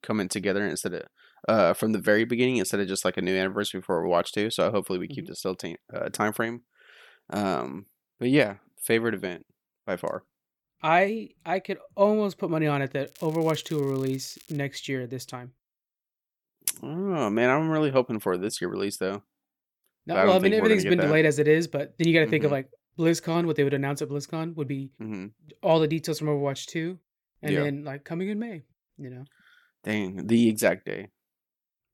coming together instead of uh from the very beginning instead of just like a new anniversary for overwatch 2 so hopefully we mm-hmm. keep the still t- uh, time frame um but yeah favorite event by far i i could almost put money on it that overwatch 2 will release next year this time oh man i'm really hoping for this year release though no but well i, I mean everything's been that. delayed as it is but then you got to think mm-hmm. of like BlizzCon, what they would announce at BlizzCon would be mm-hmm. all the details from Overwatch Two, and yep. then like coming in May, you know, dang, the exact day.